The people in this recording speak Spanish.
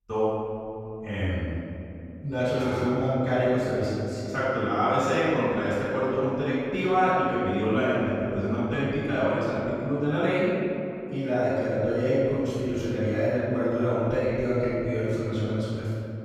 Eh, la Asociación la, Bancaria Costarricense. Exacto, la ABC contra este acuerdo de Junta Directiva y que pidió la interpretación auténtica de varios artículos de la ley. Y la declaratoria de inconstitucionalidad del acuerdo de la Junta Directiva que le pidió la información a su jefe.